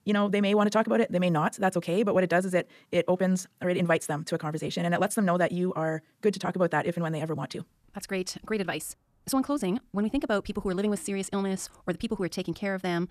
you know they may want to talk about it they may not that's okay but what it does is it it opens or it invites them to a conversation and it lets them know that you are good to talk about that if and when they ever want to that's great great advice so in closing when we think about people who are living with serious illness or the people who are taking care of them